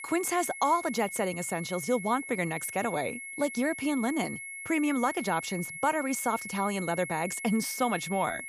Quince has all the jet setting essentials you'll want for your next getaway, like European linen, premium luggage options, buttery soft Italian leather bags, and so much more.